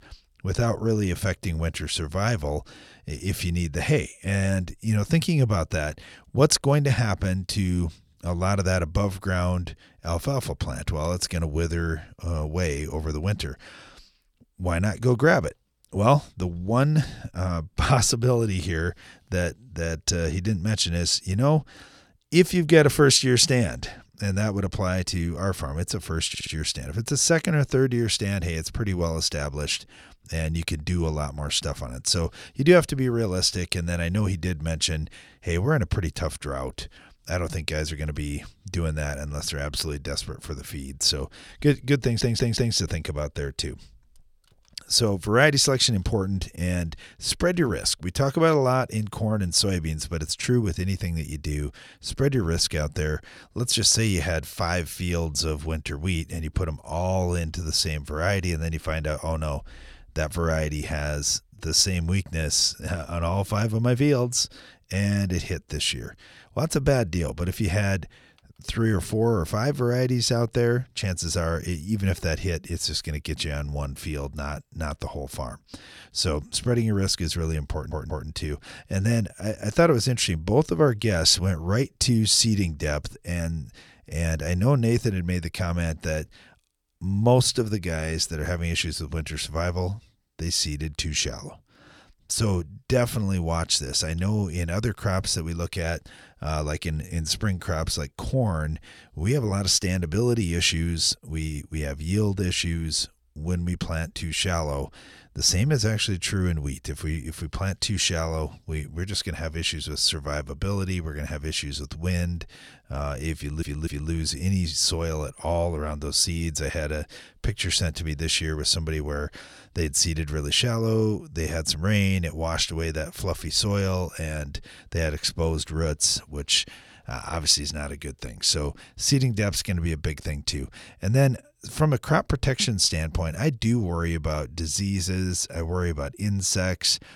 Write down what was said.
without really affecting winter survival if you need the hay. And you know thinking about that, what's going to happen to a lot of that above ground alfalfa plant? Well it's going to wither away over the winter. Why not go grab it? Well, the one uh, possibility here that that uh, he didn't mention is, you know, if you've got a first year stand and that would apply to our farm, it's a first year stand. If it's a second or third year stand, hey, it's pretty well established and you could do a lot more stuff on it. So you do have to be realistic. and then I know he did mention, hey, we're in a pretty tough drought. I don't think guys are going to be doing that unless they're absolutely desperate for the feed. So good good things to think about there too so variety selection important and spread your risk we talk about it a lot in corn and soybeans but it's true with anything that you do spread your risk out there let's just say you had five fields of winter wheat and you put them all into the same variety and then you find out oh no that variety has the same weakness on all five of my fields and it hit this year well that's a bad deal but if you had three or four or five varieties out there chances are it, even if that hit it's just going to get you on one field not, not the whole farm so spreading your risk is really important too and then I, I thought it was interesting both of our guests went right to seeding depth and and i know nathan had made the comment that most of the guys that are having issues with winter survival they seeded too shallow so definitely watch this i know in other crops that we look at uh, like in, in spring crops like corn we have a lot of standability issues we we have yield issues when we plant too shallow the same is actually true in wheat if we if we plant too shallow we we're just going to have issues with survivability we're going to have issues with wind uh, if you lose any soil at all around those seeds i had a picture sent to me this year with somebody where they'd seeded really shallow they had some rain it washed away that fluffy soil and they had exposed roots which uh, obviously is not a good thing so seeding depth is going to be a big thing too and then from a crop protection standpoint, I do worry about diseases. I worry about insects.